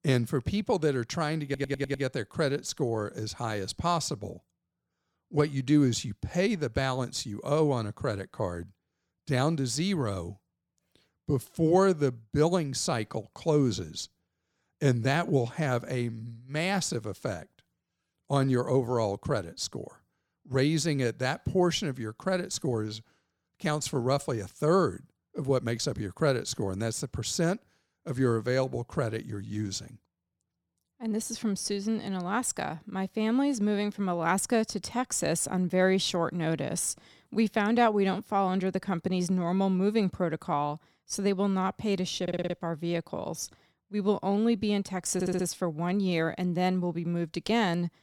And for people that are trying to get their credit score as high as possible, what you do is you pay the balance you owe on a credit card down to zero. Before the billing cycle closes. And that will have a massive effect on your overall credit score. Raising it, that portion of your credit score is, counts for roughly a third of what makes up your credit score. And that's the percent of your available credit you're using. And this is from Susan in Alaska. My family is moving from Alaska to Texas on very short notice. We found out we don't fall under the company's normal moving protocol. So they will not pay to ship our vehicles. We will only be in Texas for 1 year and then we'll be moved again,